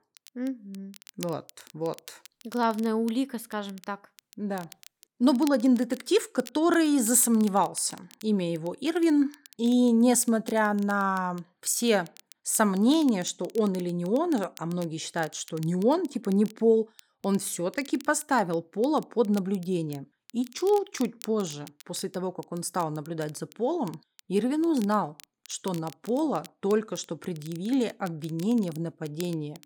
Вот, вот. Главная улика, скажем так. Да. Но был один детектив, который засомневался. Имя его Ирвин. И несмотря на все сомнения, что он или не он, а многие считают, что не он, типа не Пол, он все-таки поставил Пола под наблюдение. И чуть-чуть позже, после того, как он стал наблюдать за Полом, Ирвин узнал, что на Пола только что предъявили обвинение в нападении.